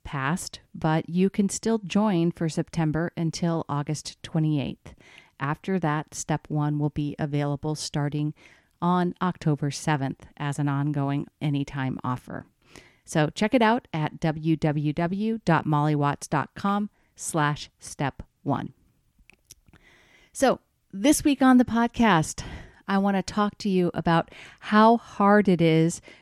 passed, but you can still join for September until August 28th. After that, step one will be available starting. On october 7th as an ongoing anytime offer so check it out at www.mollywatts.com slash step one so this week on the podcast i want to talk to you about how hard it is